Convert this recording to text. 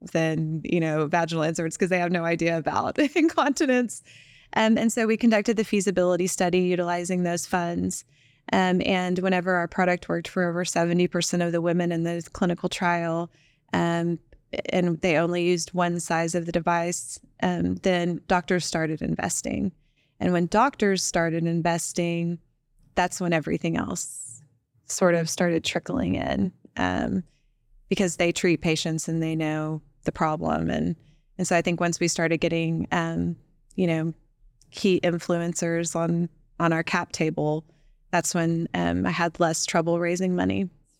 than, you know, vaginal inserts because they have no idea about incontinence. Um, and so we conducted the feasibility study utilizing those funds. Um, and whenever our product worked for over 70% of the women in the clinical trial, um, and they only used one size of the device, um, then doctors started investing. And when doctors started investing, that's when everything else sort of started trickling in um, because they treat patients and they know the problem. And, and so I think once we started getting, um, you know, key influencers on on our cap table, that's when um, I had less trouble raising money.